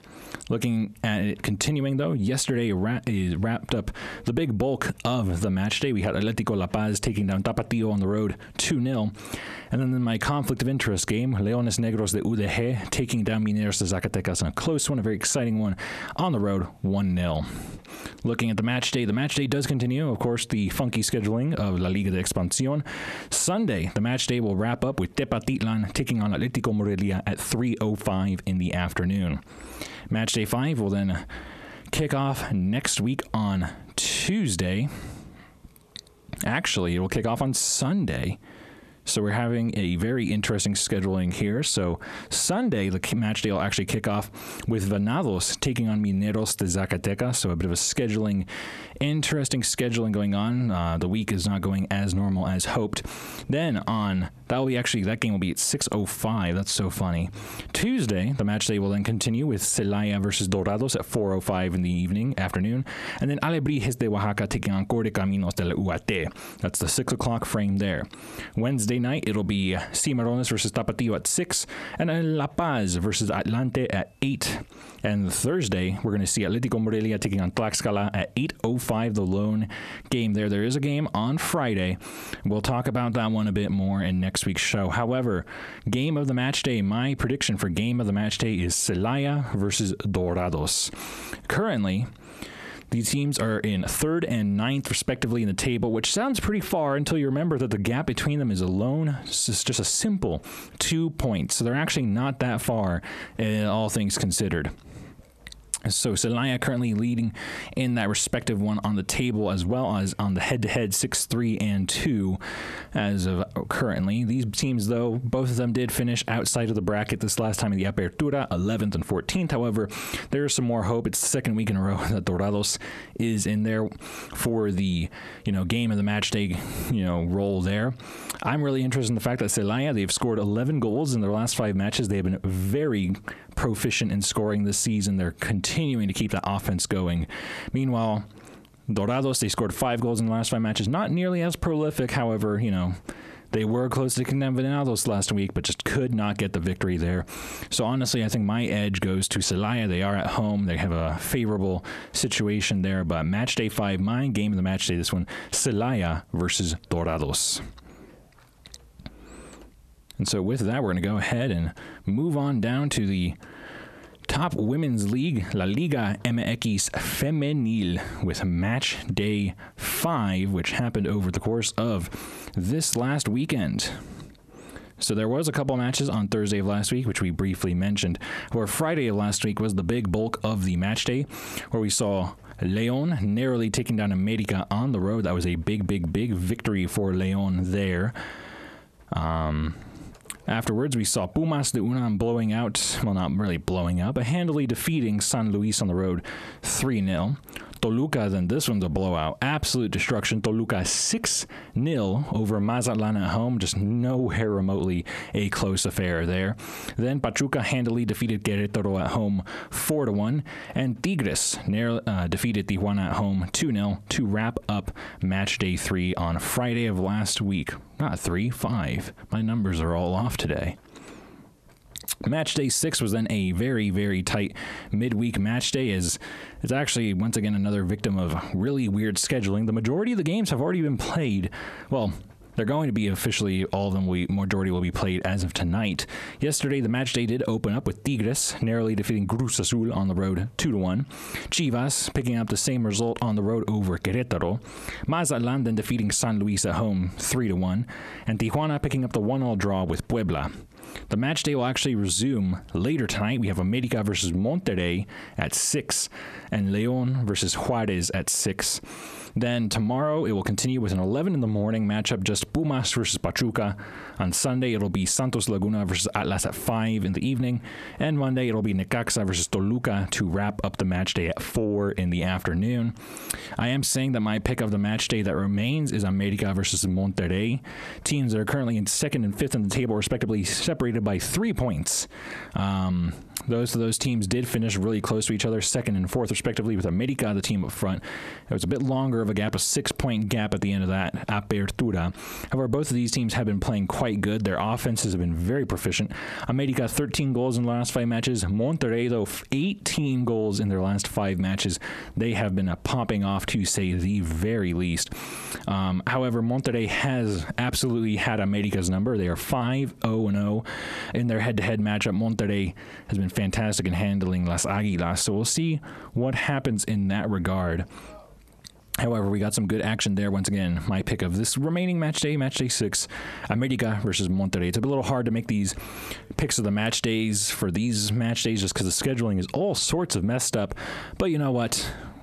Looking at it continuing though, yesterday wrapped up the big bulk of the match day. We had Atlético La Paz taking down Tapatío on the road 2 0. And then in my conflict of interest game, Leones Negros de Udeje taking down Mineros de Zacatecas in a close one, a very exciting one. On the road, 1-0. Looking at the match day, the match day does continue. Of course, the funky scheduling of La Liga de Expansión. Sunday, the match day will wrap up with Tepatitlan taking on Atletico Morelia at 3.05 in the afternoon. Match day five will then kick off next week on Tuesday. Actually, it will kick off on Sunday. So we're having a very interesting scheduling here. So Sunday, the match day will actually kick off with Venados taking on Mineros de Zacatecas, so a bit of a scheduling, interesting scheduling going on. Uh, the week is not going as normal as hoped. Then on, that will be actually, that game will be at 6.05, that's so funny. Tuesday, the match day will then continue with Celaya versus Dorados at 4.05 in the evening, afternoon. And then Alebrijes de Oaxaca taking on Corde Caminos de la UAT. That's the 6 o'clock frame there. Wednesday night, it'll be Cimarrones versus Tapatillo at six, and El La Paz versus Atlante at eight. And Thursday, we're going to see Atlético Morelia taking on Tlaxcala at eight oh five, the lone game there. There is a game on Friday. We'll talk about that one a bit more in next week's show. However, game of the match day, my prediction for game of the match day is Celaya versus Dorados. Currently, these teams are in third and ninth, respectively, in the table, which sounds pretty far until you remember that the gap between them is alone. It's just a simple two points. So they're actually not that far, in all things considered. So, Sedonia currently leading in that respective one on the table, as well as on the head to head 6 3 and 2 as of currently, these teams though, both of them did finish outside of the bracket this last time in the Apertura, 11th and 14th. However, there is some more hope. It's the second week in a row that Dorados is in there for the you know game of the match day you know role there. I'm really interested in the fact that Celaya, they have scored 11 goals in their last five matches. They have been very proficient in scoring this season. They're continuing to keep that offense going. Meanwhile, Dorados, they scored five goals in the last five matches. Not nearly as prolific, however, you know, they were close to Condenados last week, but just could not get the victory there. So honestly, I think my edge goes to Celaya. They are at home, they have a favorable situation there. But match day five, my game of the match day this one Celaya versus Dorados. And so with that, we're going to go ahead and move on down to the top women's league la liga mx femenil with match day five which happened over the course of this last weekend so there was a couple matches on thursday of last week which we briefly mentioned where friday of last week was the big bulk of the match day where we saw leon narrowly taking down america on the road that was a big big big victory for leon there um Afterwards, we saw Pumas de Unam blowing out. Well, not really blowing out, but handily defeating San Luis on the road 3 0. Toluca, then this one's a blowout. Absolute destruction. Toluca 6 0 over Mazatlan at home. Just nowhere remotely a close affair there. Then Pachuca handily defeated Querétaro at home 4 1. And Tigres nearly uh, defeated Tijuana at home 2 0 to wrap up match day 3 on Friday of last week. Not 3, 5. My numbers are all off today. Match day six was then a very, very tight midweek match day Is it's actually once again another victim of really weird scheduling. The majority of the games have already been played. Well, they're going to be officially all of them we majority will be played as of tonight. Yesterday the match day did open up with Tigres narrowly defeating Grus Azul on the road two to one. Chivas picking up the same result on the road over Queretaro, Mazatlan then defeating San Luis at home three to one. And Tijuana picking up the one all draw with Puebla. The match day will actually resume later tonight. We have America versus Monterrey at 6 and Leon versus Juarez at 6. Then tomorrow it will continue with an 11 in the morning matchup just Pumas versus Pachuca. On Sunday it will be Santos Laguna versus Atlas at 5 in the evening. And Monday it will be Necaxa versus Toluca to wrap up the match day at 4 in the afternoon. I am saying that my pick of the match day that remains is America versus Monterrey. Teams that are currently in second and fifth in the table, respectively, separated by three points. Um, those those of teams did finish really close to each other, second and fourth, respectively, with America, the team up front. It was a bit longer of a gap, a six point gap at the end of that, Apertura. However, both of these teams have been playing quite good. Their offenses have been very proficient. America, 13 goals in the last five matches. Monterrey, though, 18 goals in their last five matches. They have been uh, popping off to say the very least. Um, however, Monterrey has absolutely had America's number. They are 5 0 0 in their head to head matchup. Monterrey has been fantastic in handling Las Aguilas. So we'll see what happens in that regard. However, we got some good action there. Once again, my pick of this remaining match day, match day six, America versus Monterrey. It's a little hard to make these picks of the match days for these match days just because the scheduling is all sorts of messed up. But you know what?